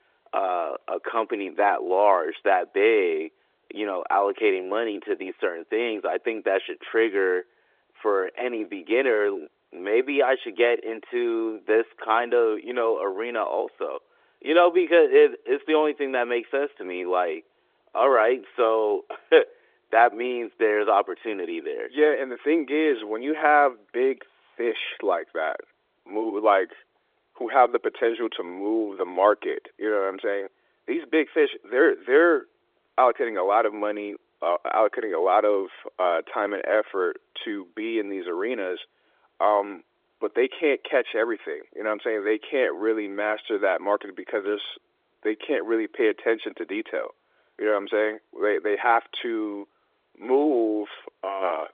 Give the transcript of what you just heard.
Uh, a company that large, that big, you know, allocating money to these certain things, I think that should trigger for any beginner. Maybe I should get into this kind of, you know, arena also, you know, because it, it's the only thing that makes sense to me. Like, all right, so that means there's opportunity there. Yeah. And the thing is, when you have big fish like that move, like, who have the potential to move the market? You know what I'm saying. These big fish—they're—they're they're allocating a lot of money, uh, allocating a lot of uh, time and effort to be in these arenas, um, but they can't catch everything. You know what I'm saying. They can't really master that market because there's—they can't really pay attention to detail. You know what I'm saying. They—they they have to move